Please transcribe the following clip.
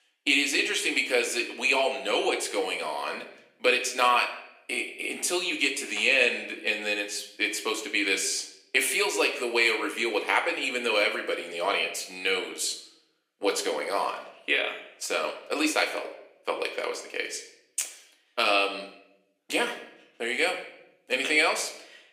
It is interesting because we all know what's going on, but it's not it, until you get to the end and then it's it's supposed to be this it feels like the way a reveal would happen even though everybody in the audience knows what's going on. Yeah. So, at least I felt felt like that was the case. Um yeah. There you go. Anything okay. else?